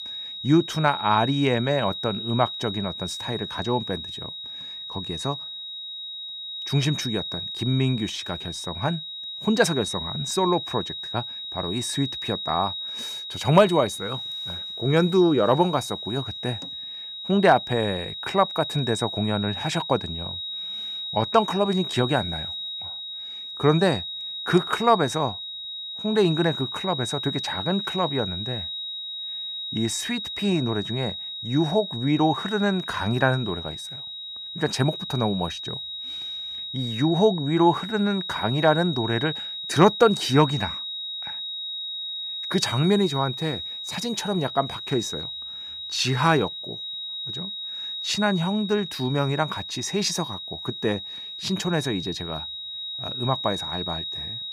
U2나 REM의 어떤 음악적인 어떤 스타일을 가져온 밴드죠. 거기에서 중심축이었던 김민규 씨가 결성한 혼자서 결성한 솔로 프로젝트가 바로 이 스위트피였다. 저 정말 좋아했어요. 공연도 여러 번 갔었고요. 그때 홍대 앞에 클럽 같은 데서 공연을 하셨거든요. 어떤 클럽인지 기억이 안 나요. 그런데 그 클럽에서 홍대 인근의 그 클럽에서 되게 작은 클럽이었는데 이 스위트피 노래 중에 유혹 위로 흐르는 강이라는 노래가 있어요. 일단 제목부터 너무 멋이죠. 이 유혹 위로 흐르는 강이라는 노래를 들었던 기억이 나. 그 장면이 저한테 사진처럼 약간 박혀 있어요. 지하였고, 그죠? 친한 형들 두 명이랑 같이 셋이서 갔고, 그때 신촌에서 이제 제가 음악바에서 알바할 때